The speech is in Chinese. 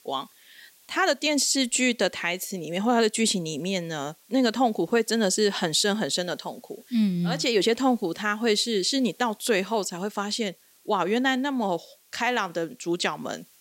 光》，它的电视剧的台词里面或它的剧情里面呢，那个痛苦会真的是很深很深的痛苦。嗯,嗯，而且有些痛苦，它会是是你到最后才会发现，哇，原来那么开朗的主角们